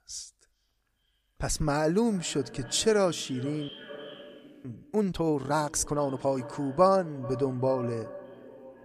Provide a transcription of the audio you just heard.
پس معلوم شد که چرا شیرین اونطور رقص کنان و پای کوبان به دنبال